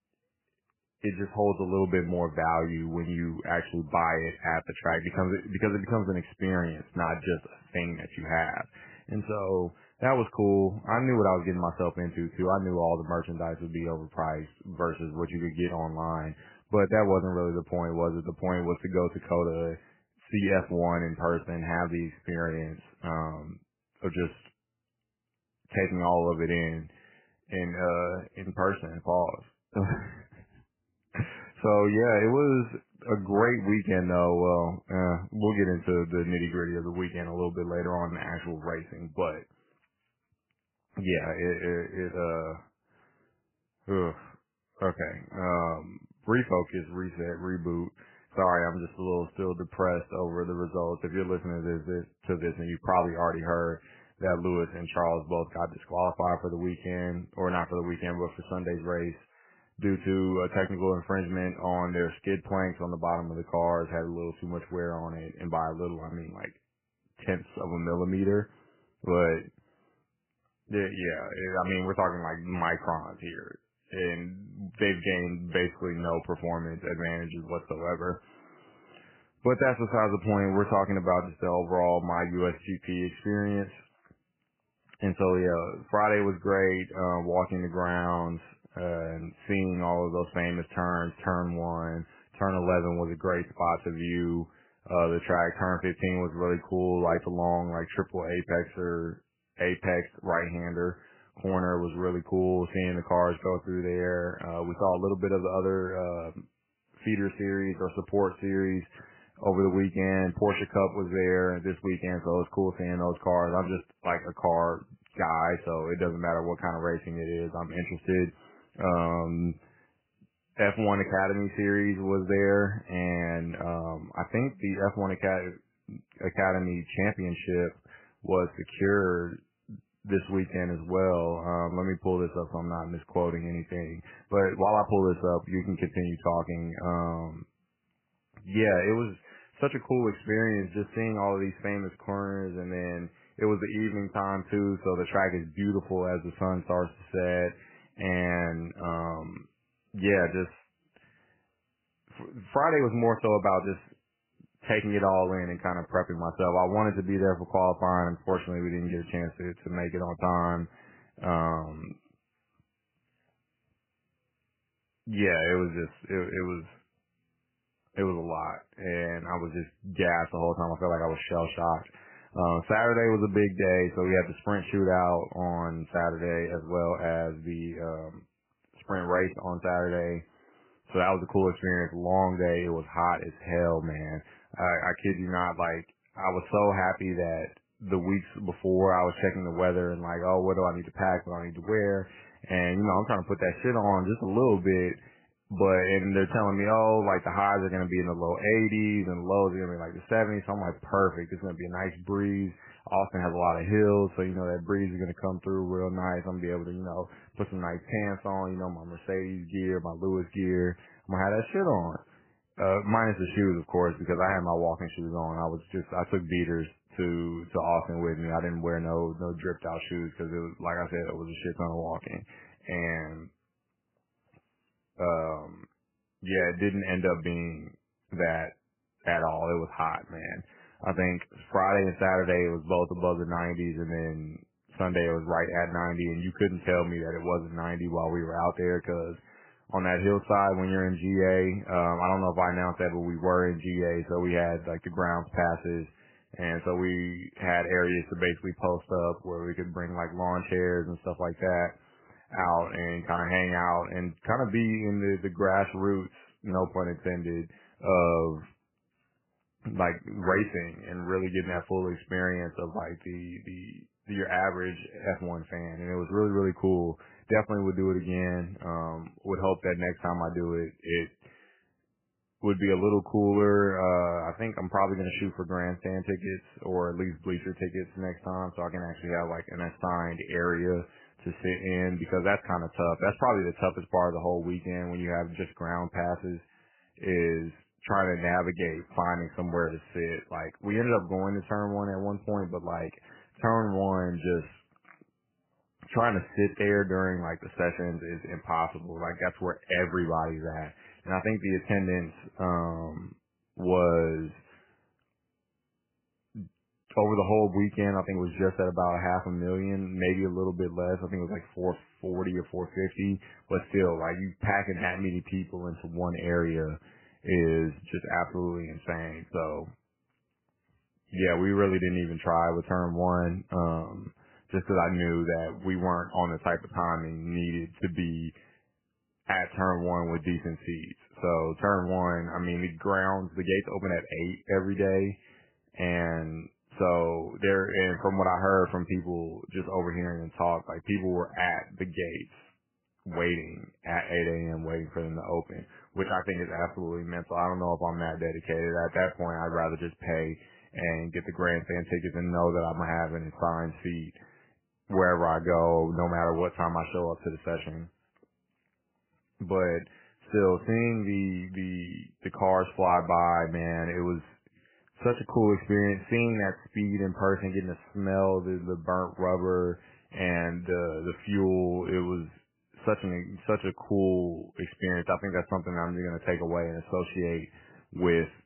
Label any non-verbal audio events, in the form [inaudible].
it just holds a little bit more value when you actually buy it at the track because it becomes an experience, not just a thing that you have. And so that was cool. I knew what I was getting myself into too. I knew all the merchandise would be overpriced versus what you could get online. But that wasn't really the point, was it? The point was to go to Kota c f one in person have the experience um of just taking all of it in in uh in person pause [laughs] so yeah, it was a great weekend though well uh we'll get into the nitty gritty of the weekend a little bit later on in the actual racing, but yeah it, it it uh okay um refocus reset reboot sorry i'm just a little still depressed over the results if you're listening to this, to this and you've probably already heard that lewis and charles both got disqualified for the weekend or not for the weekend but for sunday's race due to a technical infringement on their skid planks on the bottom of the cars had a little too much wear on it and by a little i mean like tenths of a millimeter but yeah i mean we're talking like microns here and they've gained basically no performance advantages whatsoever. But that's besides the point. We're talking about just the overall my USGP experience. And so yeah, Friday was great uh, walking the grounds uh, and seeing all of those famous turns, turn one. Turn 11 was a great spot to view uh, the track. Turn 15 was really cool, like the long like triple apex or apex right hander corner it was really cool seeing the cars go through there uh, we saw a little bit of the other uh, feeder series or support series over the weekend porsche cup was there this weekend so it was cool seeing those cars i'm just like a car guy so it doesn't matter what kind of racing it is i'm interested um, f1 academy series was there and um, i think the f1 Acad- academy championship was secured this weekend as well. Um let me pull this up so I'm not misquoting anything. But while I pull this up, you can continue talking. Um yeah, it was such a cool experience just seeing all of these famous corners and then it was the evening time too, so the track is beautiful as the sun starts to set and um yeah, just fr- Friday was more so about just taking it all in and kind of prepping myself. I wanted to be there for qualifying. Unfortunately, we didn't get a chance to to make it on time. Um Yeah, it was just it, it was it was a lot and I was just gassed the whole time. I felt like I was shell-shocked. Um uh, Saturday was a big day, so we had the sprint shootout on Saturday as well as the um sprint race on Saturday. So that was a cool experience. Long day. It was hot as hell, man. Uh, I kid you not. Like, I was so happy that the weeks before I was checking the weather and, like, oh, what do I need to pack? What do I need to wear? And, you know, I'm trying to put that shit on just a little bit. But and they're telling me, oh, like the highs are gonna be in the low eighties and lows are gonna be like the seventies. So I'm like, perfect. It's gonna be a nice breeze. Austin has a lot of hills, so you know that breeze is gonna come through real nice. I'm gonna be able to, you know, put some nice pants on, you know, my Mercedes gear, my Lewis gear. I'm gonna have that shit on. Uh, minus the shoes, of course, because I had my walking shoes on. I was just I took beaters to to Austin with me. I didn't wear no no dripped out shoes because it was like I said, it was a shit ton of walking. And um, yeah, it didn't end up being that at all. It was hot, man. I think Friday and Saturday it was both above the nineties, and then Sunday it was right at ninety. And you couldn't tell me that it wasn't ninety while we were out there because on that hillside when you're in GA, um, I don't know if I announced that, but we were in GA, so we had like the grounds passes, and so we had areas to basically post up where we could bring like lawn chairs and stuff like that out and kind of hang out and kind of be in the, the grassroots, no pun intended of like racing and really getting that full experience of like the, the, the your average F1 fan. And it was really, really cool. Definitely would do it again. Um, would hope that next time I do it, it, would be a little cooler. Uh, I think I'm probably going to shoot for grandstand tickets or at least bleacher tickets next time so I can actually have like an assigned area to sit in because that's kind of tough. That's probably the toughest part of the whole weekend when you have just ground passes is trying to navigate finding somewhere to sit. Like we ended up going to turn one at one point, but like turn one just trying to sit there during like the sessions is impossible like that's where everybody's at and i think the attendance um was over the whole weekend i think it was just at about a half a million maybe a little bit less i think it was like 440 or 450 but still like you packing that many people into one area is just absolutely insane so yeah we really didn't even try with term 1 um just because I knew that we weren't on the type of timing needed to be at turn one with decent seats. So turn one, I mean the grounds, the gates open at eight every day, and so there. And from what I heard from people, just overhearing them talk, like people were at the gates waiting at eight a.m. waiting for them to open, which I think is absolutely mental. I don't know if I'm that dedicated. At that point, I'd rather just pay and get the grandstand tickets and know that I'm having a signed seat. Wherever I go, no matter what time I show up to the session, but still seeing the the the cars fly by, man, it was such a cool experience. Seeing that speed in person, getting to smell the the burnt rubber and the the fuel, it was such an such a cool experience. I think that's something that I'm gonna take away and associate with